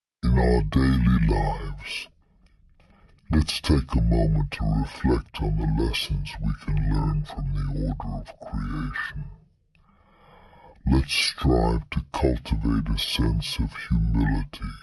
in our daily lives. Let's take a moment to reflect on the lessons we can learn from the order of creation. Let's strive to cultivate a sense of humility,